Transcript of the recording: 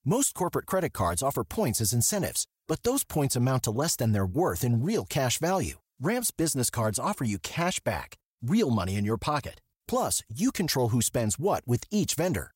Most corporate credit cards offer points as incentives, but those points amount to less than their worth in real cash value. Ramp's business cards offer you cash back, real money in your pocket. Plus, you control who spends what with each vendor.